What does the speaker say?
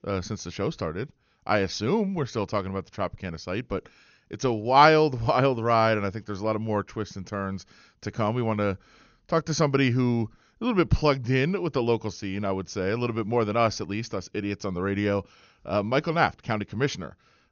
uh, since the show started. I assume we're still talking about the Tropicana site, but. It's a wild, wild ride, and I think there's a lot of more twists and turns to come. We want to talk to somebody who is a little bit plugged in with the local scene, I would say, a little bit more than us, at least, us idiots on the radio. Uh, Michael Naft, County Commissioner,